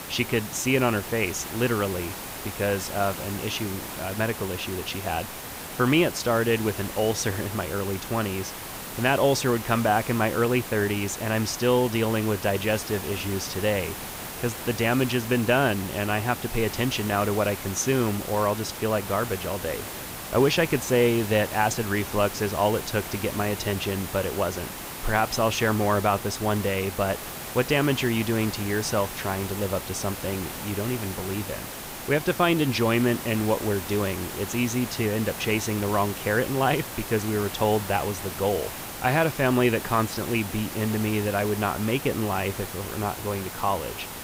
She could see it on her face, literally, because of an issue, a medical issue that she had. For me, it started with an ulcer in my early 20s. And that ulcer would come back in my early 30s, and I'm still dealing with digestive issues today. Because the damage has been done, and I have to pay attention now to what I consume, or I'll just feel like garbage all day. I wish I could say that acid reflux is all it took to get my attention, but it wasn't. Perhaps I'll share more about this one day, but what damage are you doing to yourself trying to live up to something you don't even believe in? We have to find enjoyment in what we're doing. It's easy to end up chasing the wrong carrot in life because we were told that was the goal. I had a family that constantly beat into me that I would not make it in life if I we were not going to college.